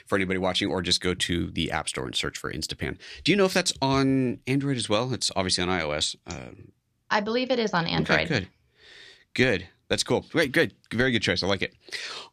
for anybody watching or just go to the app store and search for instapan do you know if that's on android as well it's obviously on ios um I believe it is on Android. Okay, good, good. That's cool. Great, good. Very good choice. I like it.